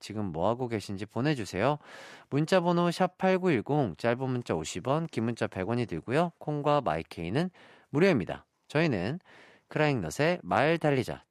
지금 뭐 하고 계신지 보내주세요. 문자번호 샵8910 짧은 문자 50원, 긴 문자 100원이 들고요. 콩과 마이케이는 무료입니다. 저희는 크라잉넛의 말 달리자